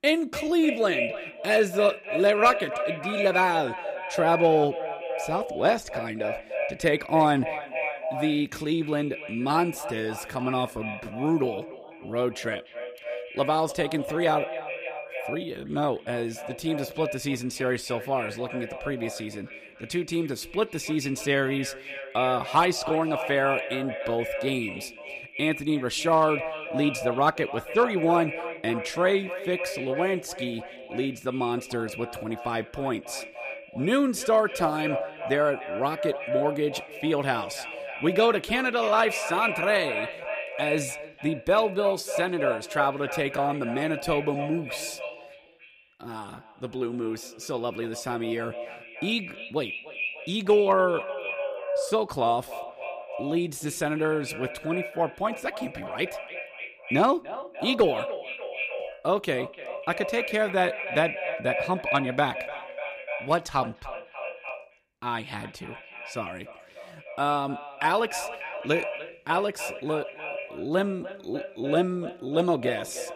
in Cleveland as the Le Rocket de Laval travel southwest, kind of, to take on the Cleveland Monsters coming off a brutal road trip. Laval's taken three out. 3 no as the teams have split the season series so far as looking at the previous season the two teams have split the season series a high scoring affair in both games Anthony Richard leads the rocket with 31 and Trey Fix leads the monsters with 25 points noon start time they're at rocket mortgage fieldhouse we go to Canada Life Centre as the Belleville Senators travel to take on the Manitoba Moose uh, the blue moose, so lovely this time of year. E I- wait, Igor Soklov leads the senators with 24 points. That can't be right. No, Igor. Okay, I could take care of that, that, that hump on your back. What hump? I had to. Sorry. Um, Alex, Le- Alex, let. Lim, lim,